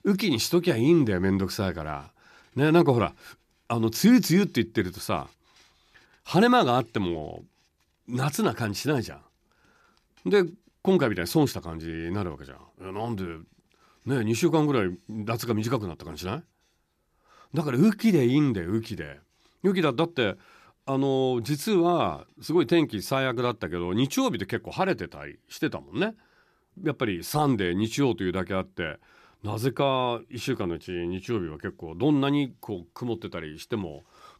、雨季にしときゃいいんだよめんどくさいから、ね、なんかほら梅雨梅雨って言ってるとさ晴れ間があっても夏な感じしないじゃん。で今回みたいに損した感じになるわけじゃん。なんでね、二週間ぐらい夏が短くなった感じない？だから雨季でいいんで雨季で。雨季だだってあの実はすごい天気最悪だったけど日曜日って結構晴れてたりしてたもんね。やっぱりサンデー日曜というだけあってなぜか一週間のうち日曜日は結構どんなにこう曇ってたりしても